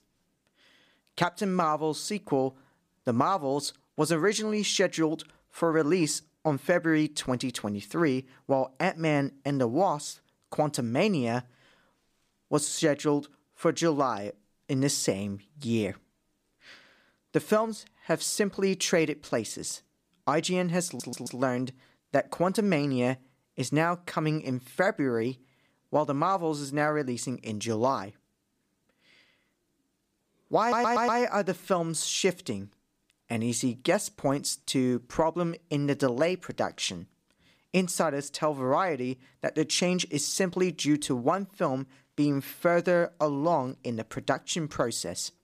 Captain Marvel's sequel, The Marvels, was originally scheduled for release. On February 2023, while Ant-Man and the Wasp: Quantumania was scheduled for July in the same year. The films have simply traded places. IGN has learned that Quantumania is now coming in February while The Marvels is now releasing in July. Why are the films shifting? An easy guess points to problem in the delay production. Insiders tell Variety that the change is simply due to one film being further along in the production process.